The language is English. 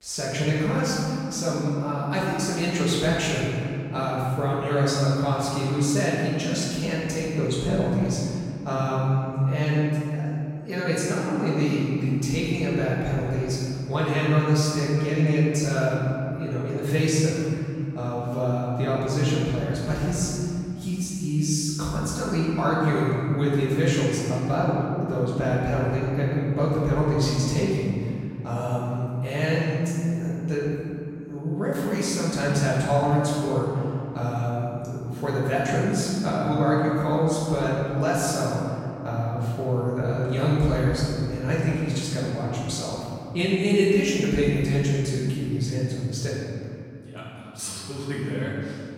section and caused some, uh, I think, some introspection. Uh, from Slavkovsky, who said he just can't take those penalties um, and uh, you know it's not only the the taking of bad penalties one hand on the stick getting it uh, you know in the face of of uh, the opposition players but his he's he's constantly arguing with the officials about those bad penalties about the penalties he's taking um, and you know, the referees sometimes have tolerance for um, for the veterans uh, who argue calls but less so uh, for the young players and and I think he's just got to watch himself in in addition to paying attention to keeping his hands on the stick yeah absolutely there